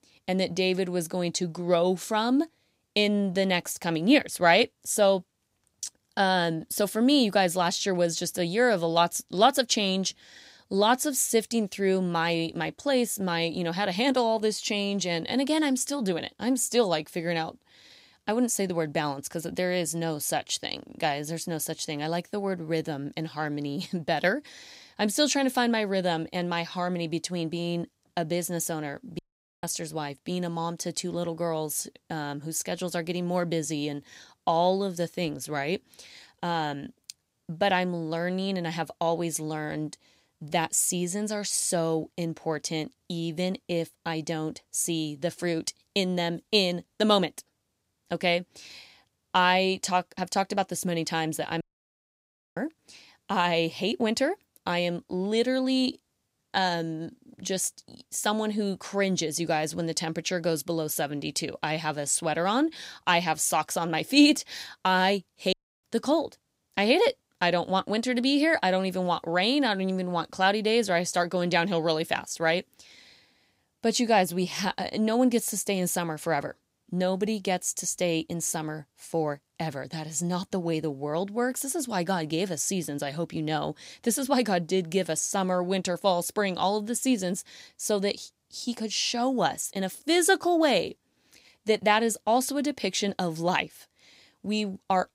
and that David was going to grow from in the next coming years, right? So um so for me, you guys, last year was just a year of a lots lots of change lots of sifting through my my place my you know how to handle all this change and and again i'm still doing it i'm still like figuring out i wouldn't say the word balance because there is no such thing guys there's no such thing i like the word rhythm and harmony better i'm still trying to find my rhythm and my harmony between being a business owner being pastor's wife being a mom to two little girls um, whose schedules are getting more busy and all of the things right um, but i'm learning and i have always learned that seasons are so important even if i don't see the fruit in them in the moment okay i talk have talked about this many times that i'm summer i hate winter i am literally um just someone who cringes you guys when the temperature goes below 72 i have a sweater on i have socks on my feet i hate the cold i hate it I don't want winter to be here. I don't even want rain. I don't even want cloudy days or I start going downhill really fast, right? But you guys, we ha- no one gets to stay in summer forever. Nobody gets to stay in summer forever. That is not the way the world works. This is why God gave us seasons. I hope you know. This is why God did give us summer, winter, fall, spring, all of the seasons so that he could show us in a physical way that that is also a depiction of life. We are